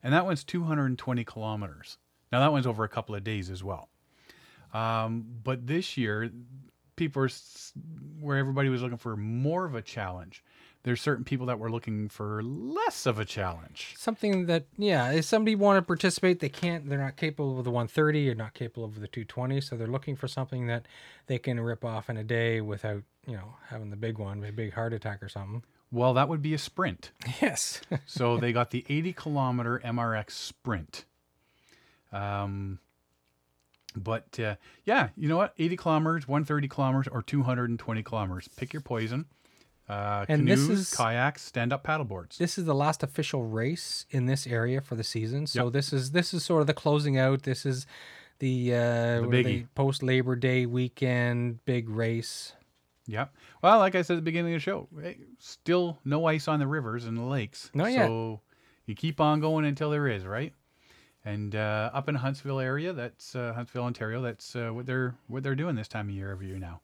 and that one's 220 kilometers. Now that one's over a couple of days as well. Um, but this year, people are s- where everybody was looking for more of a challenge. There's certain people that were looking for less of a challenge. Something that yeah, if somebody wanted to participate, they can't. They're not capable of the 130. They're not capable of the 220. So they're looking for something that they can rip off in a day without you know having the big one, a big heart attack or something. Well, that would be a sprint. Yes. so they got the 80 kilometer MRX sprint. Um, but, uh, yeah, you know what? 80 kilometers, 130 kilometers or 220 kilometers, pick your poison. Uh, canoes, and this is, kayaks, stand up paddleboards. This is the last official race in this area for the season. So yep. this is, this is sort of the closing out. This is the, uh, the post labor day weekend, big race. Yeah, well, like I said at the beginning of the show, still no ice on the rivers and the lakes. Not so yet. you keep on going until there is, right? And uh, up in Huntsville area, that's uh, Huntsville, Ontario. That's uh, what they're what they're doing this time of year every year now,